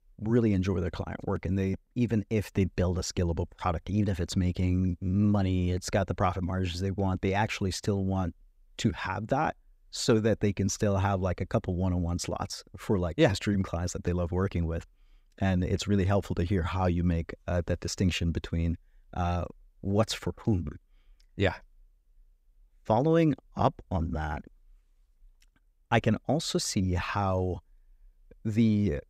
Really enjoy their client work. And they, even if they build a scalable product, even if it's making money, it's got the profit margins they want, they actually still want to have that so that they can still have like a couple one on one slots for like, yeah, stream clients that they love working with. And it's really helpful to hear how you make uh, that distinction between uh, what's for whom. Yeah. Following up on that, I can also see how the